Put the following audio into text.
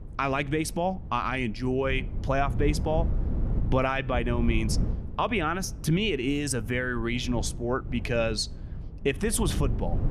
I like baseball. I enjoy playoff baseball, but I by no means. I'll be honest. To me, it is a very regional sport because if this was football.